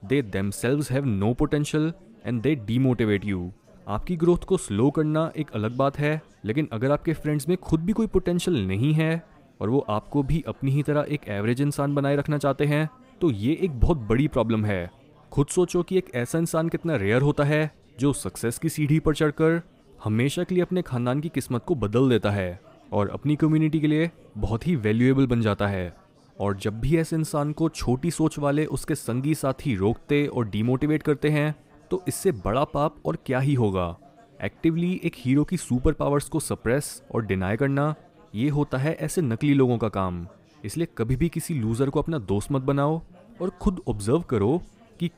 they have no potential and they demotivate you आपकी growth को slow करना एक अलग बात है लेकिन अगर आपके फ्रेंड्स में खुद भी कोई पोटेंशियल नहीं है और वो आपको भी अपनी ही तरह एक एवरेज इंसान बनाए रखना चाहते हैं तो ये एक बहुत बड़ी प्रॉब्लम है खुद सोचो कि एक ऐसा इंसान कितना रेयर होता है जो सक्सेस की सीढ़ी पर चढ़कर हमेशा के लिए अपने खानदान की किस्मत को बदल देता है और अपनी कम्युनिटी के लिए बहुत ही वैल्यूएबल बन जाता है और जब भी ऐसे इंसान को छोटी सोच वाले उसके संगी साथी रोकते और डीमोटिवेट करते हैं तो इससे बड़ा पाप और क्या ही होगा एक्टिवली एक हीरो की सुपर पावर्स को सप्रेस और डिनाई करना यह होता है ऐसे नकली लोगों का काम इसलिए कभी भी किसी लूजर को अपना दोस्त मत बनाओ और खुद ऑब्जर्व करो कि